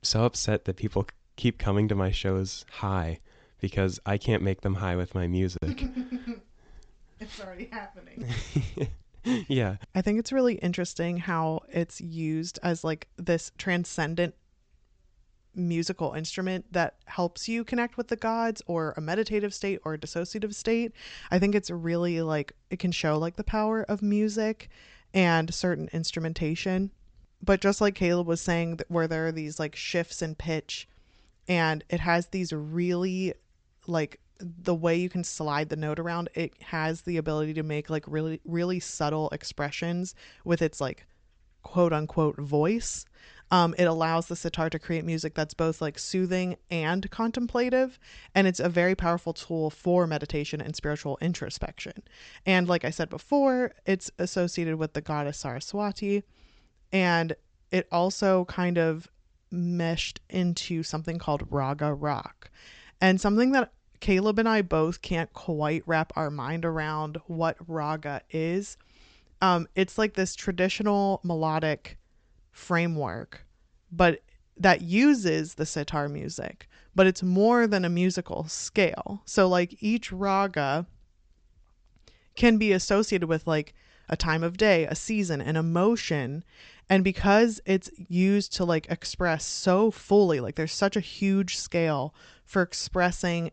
so upset that people keep coming to my shows high. Because I can't make them high with my music. it's already happening. yeah. I think it's really interesting how it's used as like this transcendent musical instrument that helps you connect with the gods or a meditative state or a dissociative state. I think it's really like it can show like the power of music and certain instrumentation. But just like Caleb was saying, that where there are these like shifts in pitch and it has these really like the way you can slide the note around, it has the ability to make like really really subtle expressions with its like quote unquote voice. Um, it allows the sitar to create music that's both like soothing and contemplative, and it's a very powerful tool for meditation and spiritual introspection. And like I said before, it's associated with the goddess Saraswati, and it also kind of meshed into something called Raga Rock. And something that Caleb and I both can't quite wrap our mind around what raga is, um, it's like this traditional melodic framework, but that uses the sitar music, but it's more than a musical scale. So, like, each raga can be associated with like a time of day, a season, an emotion, and because it's used to like express so fully, like there's such a huge scale for expressing